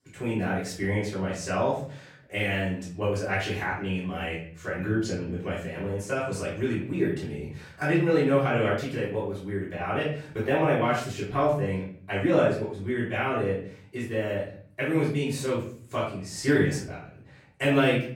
between that experience for myself and what was actually happening in my friend groups and with my family and stuff was like really weird to me. I didn't really know how to articulate what was weird about it. But then when I watched the Chappelle thing, I realized what was weird about it is that everyone was being so fucking serious about it. And, like,